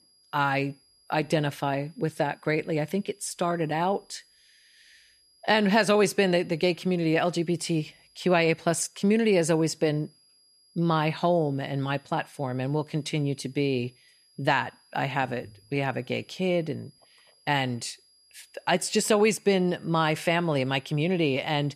i identify with that greatly i think it started out and has always been the, the gay community, LGBTQIA plus community has always been my home and my platform and will continue to be that. I have it. We have a gay kid and and it's just always been my family and my community. And